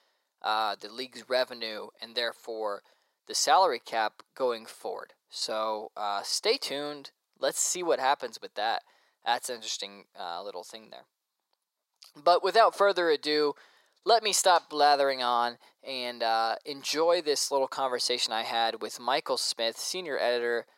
uh, the league's revenue and therefore the salary cap going forward so uh, stay tuned Let's see what happens with that. That's an interesting uh, little thing there. But without further ado, let me stop blathering on and uh, enjoy this little conversation I had with Michael Smith, senior editor